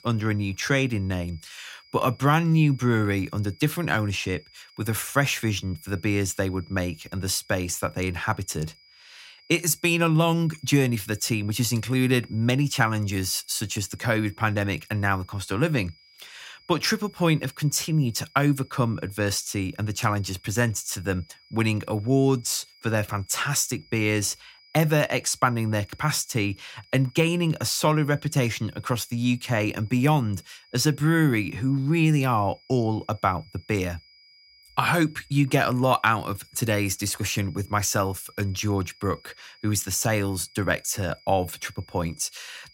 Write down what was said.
under a new trading name, but a brand new brewery under different ownership with a fresh vision for the beers they would make and the space that they inhabited. It has been a long journey for the team, which has included many challenges such as the COVID pandemic and now the cost of living. But Triple Point have continued to overcome adversity and the challenges presented to them, winning awards for their fantastic beers, ever expanding their capacity, and gaining a solid reputation across the UK and beyond as a brewery who really are all about the beer. I hope you get a lot out of today's discussion with myself and George Brook, who is the sales director of Triple Point.